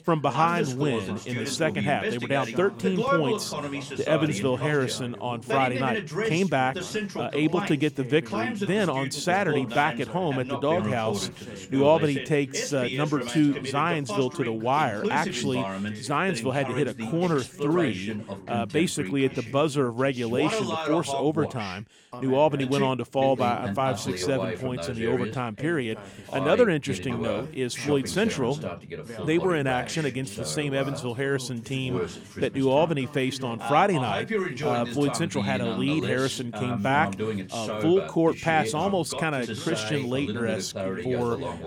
from behind win in the second half. They were down 13 points. To Evansville Harrison on Friday night. Came back uh, able to get the victory. Then on Saturday, back at home at the doghouse, New Albany takes uh, number two, Zionsville, to the wire. Actually, Zionsville had to hit a corner three, uh, basically at the buzzer of regulation to force overtime. New Albany went on to fall by five, six, seven points in the overtime period. Another interesting note is Floyd Central. They were in action against the same Evansville-Harrison team that New Albany faced on Friday night. Uh, Floyd Central had a lead. Harrison came back. A uh, full-court pass, almost kind of Christian Leitner-esque for